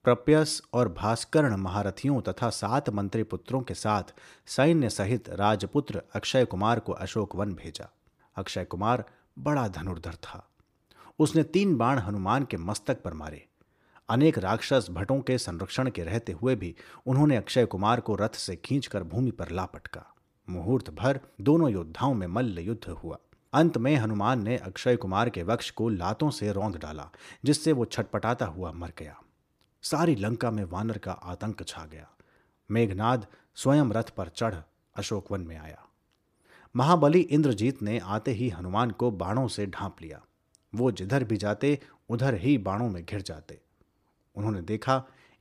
प्रप्यस और भास्करण महारथियों तथा सात मंत्री पुत्रों के साथ सैन्य सहित राजपुत्र अक्षय कुमार को अशोक वन भेजा अक्षय कुमार बड़ा धनुर्धर था उसने तीन बाण हनुमान के मस्तक पर मारे अनेक राक्षस भट्टों के संरक्षण के रहते हुए भी उन्होंने अक्षय कुमार को रथ से खींचकर भूमि पर ला पटका मुहूर्त भर दोनों योद्धाओं में मल्ल युद्ध हुआ अंत में हनुमान ने अक्षय कुमार के वक्ष को लातों से रौंद डाला जिससे वो छटपटाता हुआ मर गया सारी लंका में वानर का आतंक छा गया मेघनाद स्वयं रथ पर चढ़ अशोकवन में आया महाबली इंद्रजीत ने आते ही हनुमान को बाणों से ढांप लिया वो जिधर भी जाते उधर ही बाणों में घिर जाते उन्होंने देखा